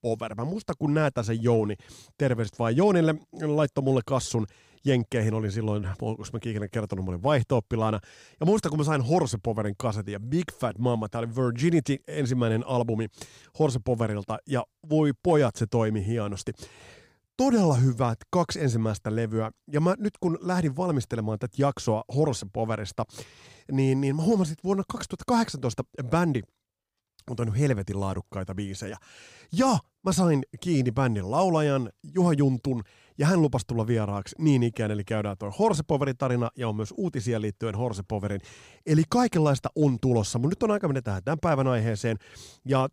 Mä muista kun näet sen Jouni. Terveiset vaan Jounille. Laittoi mulle kassun jenkkeihin. oli silloin, kun mäkin kertonut, mä kertonut, mulle vaihtooppilaana. Ja muista kun mä sain Horsepowerin kasetin. Ja Big Fat Mama, tää oli Virginity, ensimmäinen albumi Horsepowerilta. Ja voi pojat, se toimi hienosti. Todella hyvät kaksi ensimmäistä levyä. Ja mä nyt, kun lähdin valmistelemaan tätä jaksoa Horsepowerista, niin, niin mä huomasin, että vuonna 2018 bändi, Mut on helvetin laadukkaita biisejä. Ja mä sain kiinni bändin laulajan Juha Juntun, ja hän lupasi tulla vieraaksi niin ikään, eli käydään tuo Horsepoverin tarina, ja on myös uutisia liittyen Horsepoverin. Eli kaikenlaista on tulossa, mutta nyt on aika mennä tähän tämän päivän aiheeseen. Ja